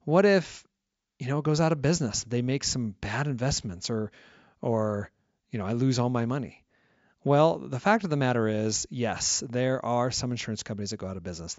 what if, you know, it goes out of business? They make some bad investments or or you know, I lose all my money. Well, the fact of the matter is, yes, there are some insurance companies that go out of business,